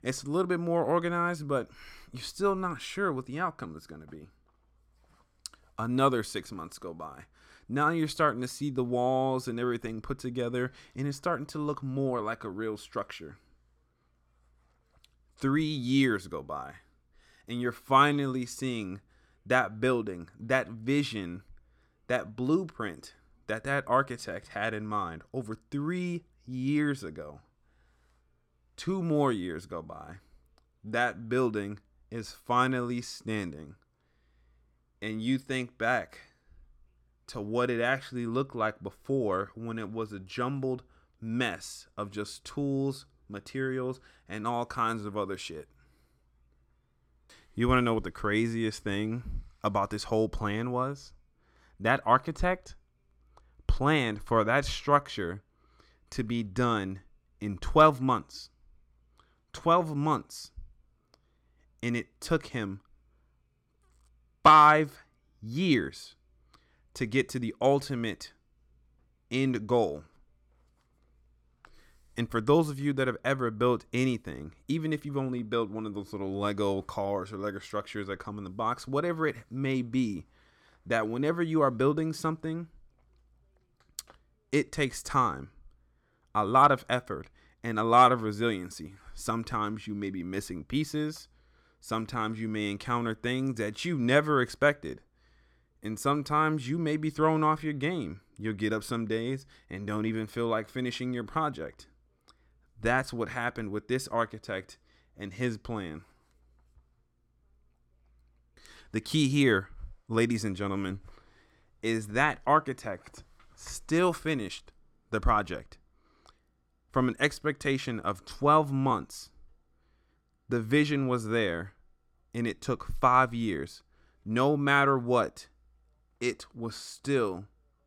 It's a little bit more organized, but you're still not sure what the outcome is going to be. Another six months go by. Now you're starting to see the walls and everything put together, and it's starting to look more like a real structure. Three years go by, and you're finally seeing that building, that vision, that blueprint that that architect had in mind over three years ago. Two more years go by. That building is finally standing. And you think back to what it actually looked like before when it was a jumbled mess of just tools, materials, and all kinds of other shit. You wanna know what the craziest thing about this whole plan was? That architect planned for that structure to be done in 12 months. 12 months. And it took him. 5 years to get to the ultimate end goal. And for those of you that have ever built anything, even if you've only built one of those little Lego cars or Lego structures that come in the box, whatever it may be, that whenever you are building something, it takes time, a lot of effort, and a lot of resiliency. Sometimes you may be missing pieces, Sometimes you may encounter things that you never expected. And sometimes you may be thrown off your game. You'll get up some days and don't even feel like finishing your project. That's what happened with this architect and his plan. The key here, ladies and gentlemen, is that architect still finished the project from an expectation of 12 months. The vision was there and it took five years. No matter what, it was still